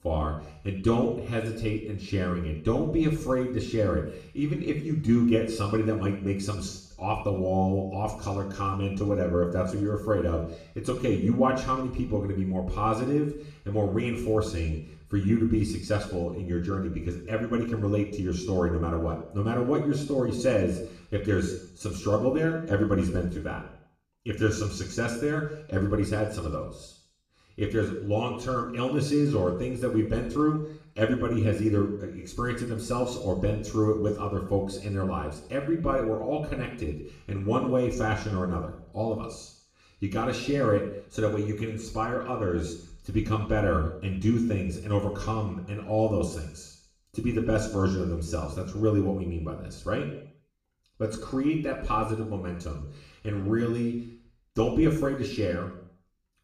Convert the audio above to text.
far and don't hesitate in sharing it. Don't be afraid to share it. Even if you do get somebody that might make some off the wall off color comment or whatever if that's what you're afraid of it's okay you watch how many people are going to be more positive and more reinforcing for you to be successful in your journey because everybody can relate to your story no matter what no matter what your story says if there's some struggle there everybody's been through that if there's some success there everybody's had some of those if there's long-term illnesses or things that we've been through everybody has either experienced it themselves or been through it with other folks in their lives everybody we're all connected in one way fashion or another all of us you got to share it so that way you can inspire others to become better and do things and overcome and all those things to be the best version of themselves that's really what we mean by this right let's create that positive momentum and really don't be afraid to share